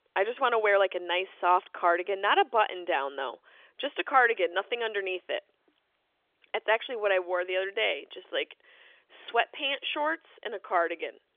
i just want to wear like a nice soft cardigan not a button down though just a cardigan nothing underneath it that's actually what i wore the other day just like sweatpants shorts and a cardigan